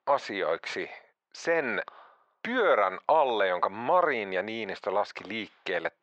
asioiksi sen pyörän alle, jonka Marin ja Niinistä laski liikkeelle